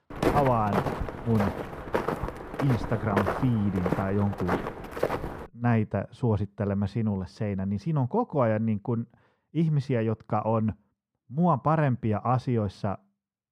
avaan mun instagram feedin tai jonkun näitä suosittelemme sinulle seinä, niin siinä on koko ajan niin ihmisiä, jotka on mua parempia asioissa,